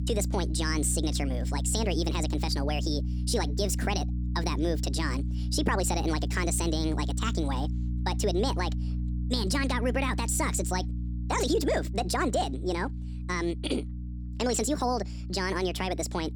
to this point John's signature move. Like Sandra even has a confessional where he she like gives credit of that move to John. She probably said it in like a condescending, like attacking way, but to admit like man, John got Rupert out. That sucks. It's like that was a huge move that John did, you know, um Emily, since you hold John on your tribe at this point,